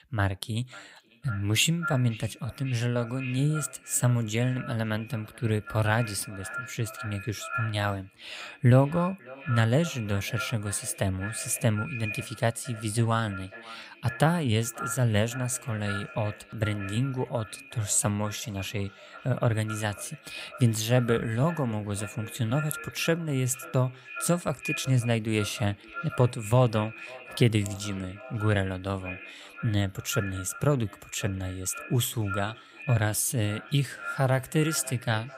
marki, Musimy pamiętać o tym, że logo nie jest samodzielnym elementem, który poradzi sobie z tym wszystkim, jak już wspomniałem. Logo należy do szerszego systemu, systemu identyfikacji wizualnej, a ta jest zależna z kolei od brandingu, od tożsamości naszej organizacji. Więc żeby logo mogło zafunkcjonować, potrzebne jest to, co faktycznie znajduje się pod wodą, kiedy widzimy górę lodową. Potrzebny jest produkt, potrzebna jest usługa oraz ich charakterystyka,